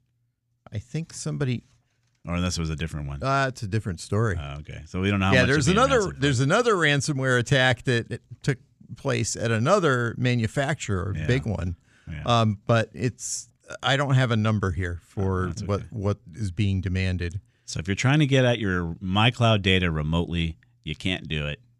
I think somebody, or unless it was a different one. Uh, it's a different story. Uh, okay, so we don't know. Yeah, how much Yeah, there's it's being another ransomed. there's another ransomware attack that, that took place at another manufacturer, yeah. big one. Yeah. Um, but it's I don't have a number here for no, okay. what what is being demanded. So if you're trying to get at your My Cloud data remotely, you can't do it